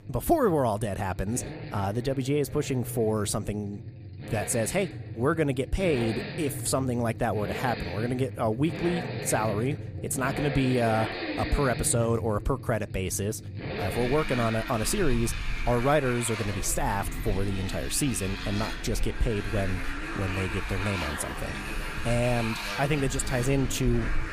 before we're all dead happens, uh, the WGA is pushing for something that says, "Hey, we're going to get paid if something like that were to happen. We're going to get a weekly salary. It's not going to be a, a per episode or a per credit basis. Uh, if we're working on a, on a series." Our writers are going to be staffed for the entire season and not just get paid when when they get their name on something. And I think that just ties into